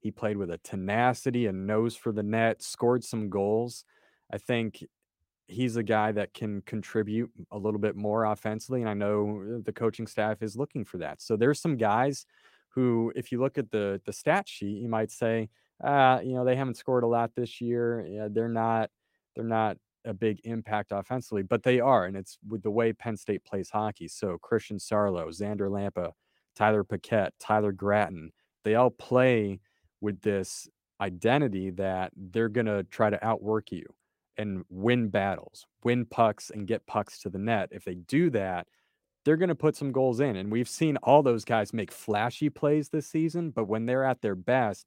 he played with a tenacity and nose for the net scored some goals I think he's a guy that can contribute a little bit more offensively and I know the coaching staff is looking for that so there's some guys who if you look at the the stat sheet you might say uh you know they haven't scored a lot this year yeah they're not they're not a big impact offensively, but they are. And it's with the way Penn State plays hockey. So Christian Sarlo, Xander Lampa, Tyler Paquette, Tyler Gratton, they all play with this identity that they're going to try to outwork you and win battles, win pucks, and get pucks to the net. If they do that, they're going to put some goals in. And we've seen all those guys make flashy plays this season, but when they're at their best,